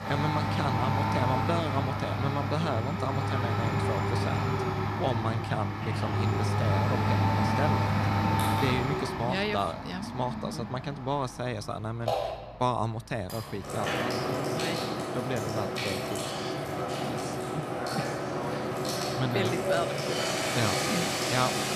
ja, men man kan amortera, man bör amortera, men man behöver inte amortera med en en, två procent om man kan liksom, investera de pengarna istället. Det är ju mycket smartare, ja, jag, ja. smartare så mm. att man kan inte bara säga så här, nej men bara amortera och skit i allt annat. Nej. Då blir den där tre tipslistan i Expressen... men, väldigt värdefull, ja. ja. Mm. ja.